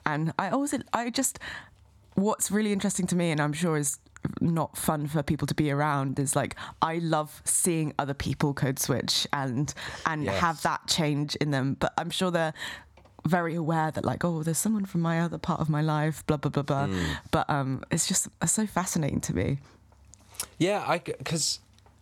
And I always, I just, what's really interesting to me, and I'm sure is not fun for people to be around is like i love seeing other people code switch and and yes. have that change in them but i'm sure they're very aware that like oh there's someone from my other part of my life blah blah blah blah mm. but um it's just it's so fascinating to me yeah i